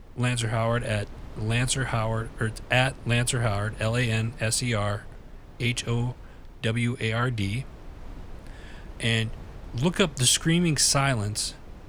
Lancer Howard at Lancer Howard or it's at Lancer Howard. L A N S E R H O W A R D, and look up the Screaming Silence